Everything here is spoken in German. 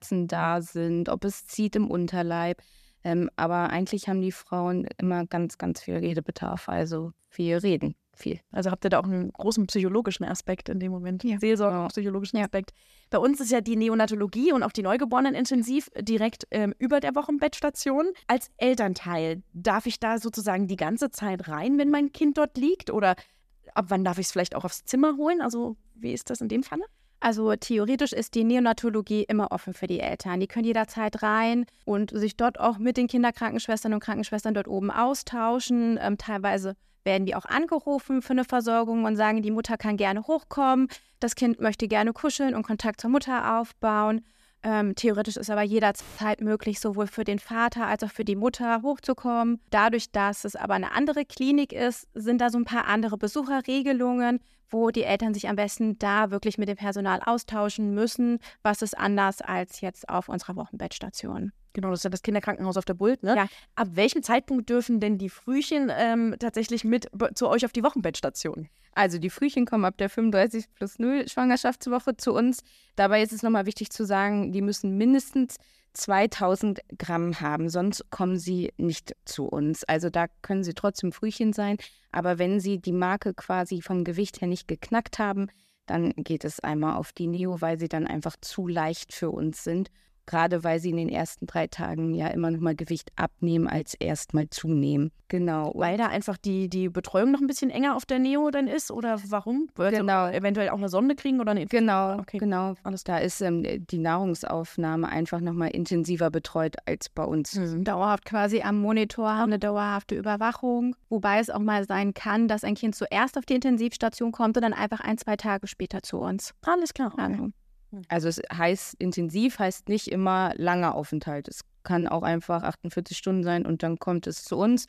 da sind, ob es zieht im Unterleib aber eigentlich haben die frauen immer ganz ganz viel redebedarf also viel reden viel also habt ihr da auch einen großen psychologischen aspekt in dem moment ja. psychologischen aspekt ja. bei uns ist ja die neonatologie und auch die neugeborenen intensiv direkt ähm, über der wochenbettstation als elternteil darf ich da sozusagen die ganze zeit rein wenn mein kind dort liegt oder ab wann darf ich es vielleicht auch aufs zimmer holen also wie ist das in dem falle also theoretisch ist die Neonatologie immer offen für die Eltern. Die können jederzeit rein und sich dort auch mit den Kinderkrankenschwestern und Krankenschwestern dort oben austauschen. Teilweise werden die auch angerufen für eine Versorgung und sagen, die Mutter kann gerne hochkommen, das Kind möchte gerne kuscheln und Kontakt zur Mutter aufbauen. Theoretisch ist aber jederzeit möglich, sowohl für den Vater als auch für die Mutter hochzukommen. Dadurch, dass es aber eine andere Klinik ist, sind da so ein paar andere Besucherregelungen, wo die Eltern sich am besten da wirklich mit dem Personal austauschen müssen. Was ist anders als jetzt auf unserer Wochenbettstation? Genau, das ist ja das Kinderkrankenhaus auf der Bult. Ne? Ja, ab welchem Zeitpunkt dürfen denn die Frühchen ähm, tatsächlich mit zu euch auf die Wochenbettstation? Also, die Frühchen kommen ab der 35 plus 0 Schwangerschaftswoche zu uns. Dabei ist es nochmal wichtig zu sagen, die müssen mindestens 2000 Gramm haben, sonst kommen sie nicht zu uns. Also, da können sie trotzdem Frühchen sein. Aber wenn sie die Marke quasi vom Gewicht her nicht geknackt haben, dann geht es einmal auf die Neo, weil sie dann einfach zu leicht für uns sind. Gerade weil sie in den ersten drei Tagen ja immer noch mal Gewicht abnehmen als erstmal zunehmen. Genau. Und weil da einfach die die Betreuung noch ein bisschen enger auf der Neo dann ist oder warum? Wollte genau. Eventuell auch eine Sonde kriegen oder. Eine Infektion? Genau. Okay. Genau. Alles da Ist ähm, die Nahrungsaufnahme einfach noch mal intensiver betreut als bei uns. Dauerhaft quasi am Monitor, haben eine dauerhafte Überwachung, wobei es auch mal sein kann, dass ein Kind zuerst auf die Intensivstation kommt und dann einfach ein zwei Tage später zu uns. Alles klar. Also. Also, es heißt intensiv, heißt nicht immer langer Aufenthalt. Es kann auch einfach 48 Stunden sein und dann kommt es zu uns.